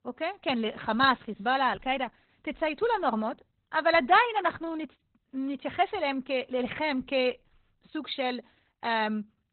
אוקיי? כן, חמאס, חיזבאללה, אל-קאעידה, תצייתו לנורמות, אבל עדיין אנחנו נ... נצ... נתייחס אליהם כ... אליכם כסוג של